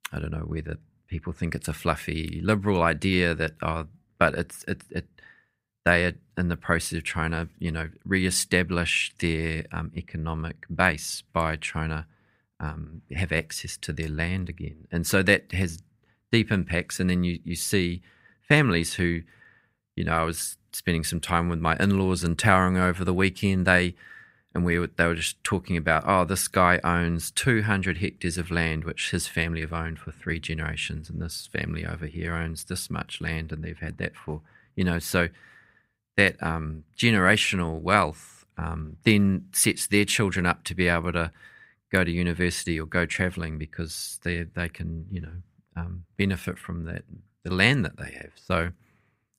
I don't know whether people think it's a fluffy liberal idea that are, oh, but it's it it they are in the process of trying to, you know, reestablish their um, economic base by trying to um, have access to their land again. And so that has deep impacts. And then you, you see families who, you know, I was spending some time with my in-laws in laws and towering over the weekend. They and we were, they were just talking about, oh, this guy owns two hundred hectares of land, which his family have owned for three generations, and this family over here owns this much land and they've had that for you know, so that um, generational wealth um, then sets their children up to be able to go to university or go traveling because they, they can you know um, benefit from that the land that they have. So